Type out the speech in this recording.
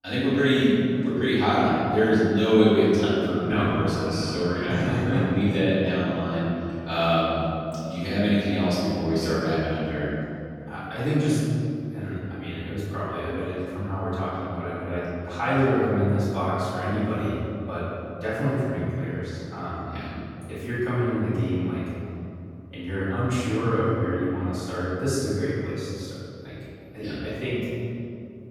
i think we're pretty we're pretty hot on it there is no way we have time for no, universals no, no, no. so we're gonna we're gonna leave that down the line um do you have anything else before we start wrapping up here i think just and i mean it was probably evident from how we're talking about it but i highly recommend this box for anybody but definitely for new players um yeah if you're coming into the game like and you're unsure of where you want to start this is a great place to start like yeah. I, I think